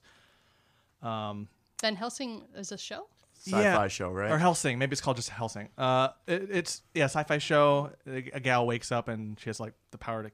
um, van helsing is a show sci-fi yeah. show right or helsing maybe it's called just helsing uh, it, it's yeah sci-fi show a gal wakes up and she has like the power to